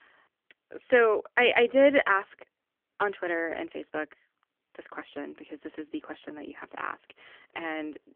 So I, I did ask on Twitter and Facebook this question because this is the question that you have to ask. And